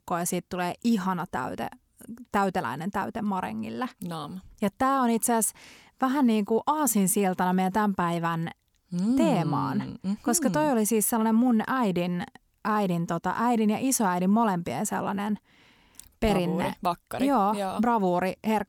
ja siitä tulee ihana täyte, täyteläinen täyte marengillä. Ja tämä on itse asiassa vähän niin kuin aasinsiltana meidän tämän päivän mm. teemaan, mm-hmm. koska toi oli siis sellainen mun äidin, äidin, tota, äidin ja isoäidin molempien sellainen perinne. Bravuri, Joo, Joo. Bravuri,